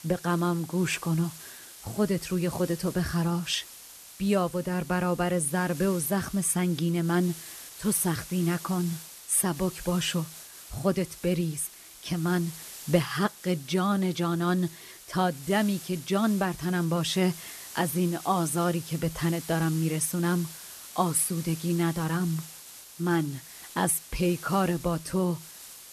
به قمم گوش کن و خودت روی خودتو بخراش بیا و در برابر ضربه و زخم سنگین من تو سختی نکن سبک باش و خودت بریز که من به حق جان جانان تا دمی که جان بر تنم باشه از این آزاری که به تنت دارم میرسونم آسودگی ندارم من از پیکار با تو